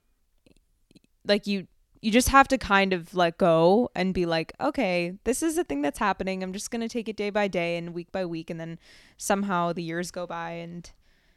like you you just have to kind of let like, go and be like okay this is the thing that's happening I'm just gonna take it day by day and week by week and then somehow the years go by and